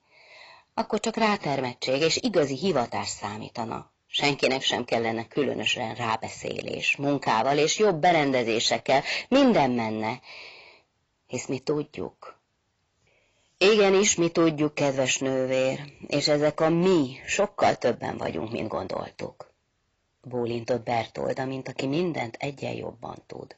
Akkor csak rátermettség és igazi hivatás számítana. Senkinek sem kellene különösen rábeszélés, munkával és jobb berendezésekkel, minden menne. Hisz mi tudjuk. Igenis, mi tudjuk, kedves nővér, és ezek a mi sokkal többen vagyunk, mint gondoltuk bólintott Bertold, mint aki mindent egyen jobban tud.